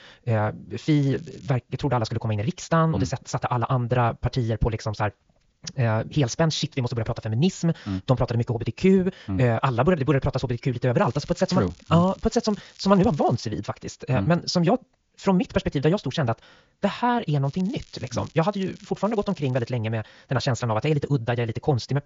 Eh, FI verk, jag trodde alla skulle komma in i riksdagen mm. och det set, satte alla andra partier på liksom så här. Uh, helspänt, shit vi måste börja prata feminism, mm. de pratade mycket hbtq, mm. uh, alla började, prata började pratas hbtq lite överallt, alltså på ett sätt, som man, uh, mm. på ett sätt som, som man nu har vant sig vid faktiskt. Uh, mm. Men som jag, från mitt perspektiv, där jag stod kände att det här är någonting nytt. Liksom. Mm. Jag hade ju fortfarande gått omkring väldigt länge med den här känslan av att jag är lite udda, jag är lite konstig. Men